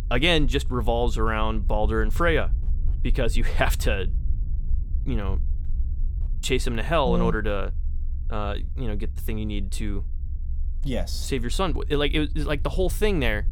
again just revolves around Baldur and Freya because you have to you know chase them to hell mm-hmm. in order to uh you know get the thing you need to Yes, save your son it, like it, was, it was like the whole thing there